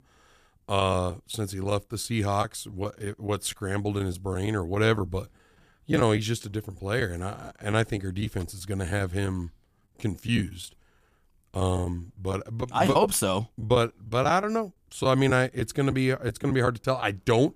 uh, since he left the Seahawks. What what's scrambled in his brain or whatever, but. You know he's just a different player, and I and I think our defense is going to have him confused. Um, but but I but, hope so. But but I don't know. So I mean, I it's going to be it's going to be hard to tell. I don't